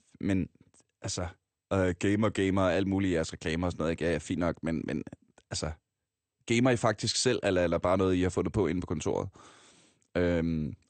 men altså Uh, gamer, gamer og alt muligt i altså, jeres reklamer og sådan noget, ikke? Ja, fint nok, men, men altså, gamer I faktisk selv, eller, eller bare noget, I har fundet på inde på kontoret? Um,